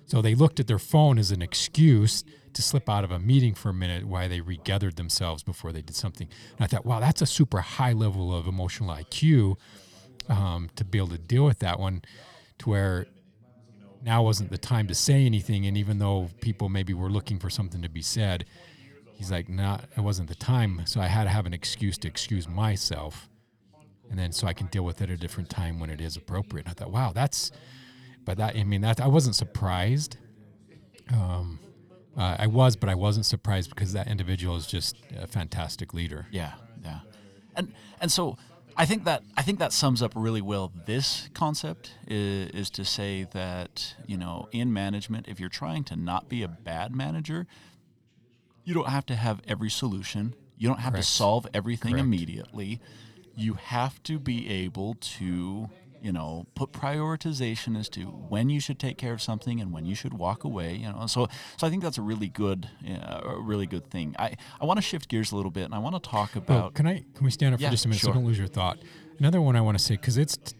So they looked at their phone as an excuse, to slip out of a meeting for a minute why they regathered themselves before they did something and i thought wow that's a super high level of emotional iq um, to be able to deal with that one to where now wasn't the time to say anything and even though people maybe were looking for something to be said he's like no nah, it wasn't the time so i had to have an excuse to excuse myself and then so i can deal with it a different time when it is appropriate and i thought wow that's but that i mean that i wasn't surprised um uh, I was, but I wasn't surprised because that individual is just a fantastic leader yeah yeah and and so I think that I think that sums up really well this concept is, is to say that you know in management, if you're trying to not be a bad manager, you don't have to have every solution, you don't have Correct. to solve everything Correct. immediately. you have to be able to you know, put prioritization as to when you should take care of something and when you should walk away. You know, so so I think that's a really good, you know, a really good thing. I I want to shift gears a little bit and I want to talk about. Well, can I? Can we stand up for yeah, just a minute sure. so I don't lose your thought? Another one I want to say because it's